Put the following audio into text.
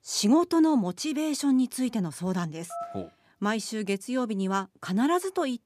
仕事のモチベーションについての相談です毎週月曜日には必ずと言